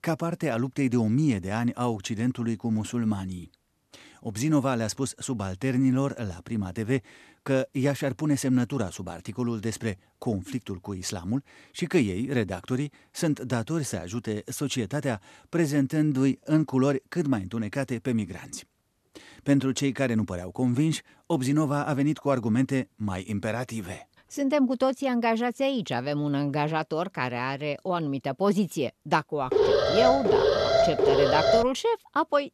ca parte a luptei de o mie de ani a Occidentului cu musulmanii. Obzinova le-a spus subalternilor la Prima TV că ea și-ar pune semnătura sub articolul despre conflictul cu islamul și că ei, redactorii, sunt datori să ajute societatea prezentându-i în culori cât mai întunecate pe migranți. Pentru cei care nu păreau convinși, Obzinova a venit cu argumente mai imperative. Suntem cu toții angajați aici, avem un angajator care are o anumită poziție. Dacă o accept eu, dacă o acceptă redactorul șef, apoi